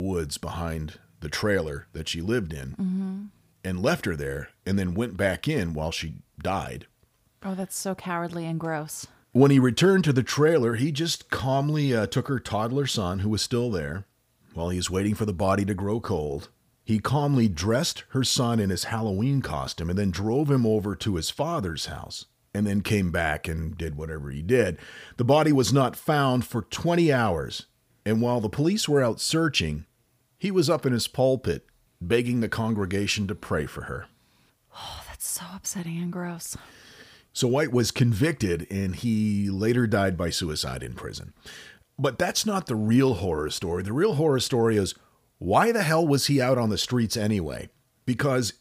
woods behind the trailer that she lived in mm-hmm. and left her there and then went back in while she died. Oh, that's so cowardly and gross. When he returned to the trailer, he just calmly uh, took her toddler son, who was still there, while he was waiting for the body to grow cold. He calmly dressed her son in his Halloween costume and then drove him over to his father's house and then came back and did whatever he did. The body was not found for 20 hours. And while the police were out searching, he was up in his pulpit begging the congregation to pray for her. Oh, that's so upsetting and gross. So White was convicted and he later died by suicide in prison. But that's not the real horror story. The real horror story is. Why the hell was he out on the streets anyway? Because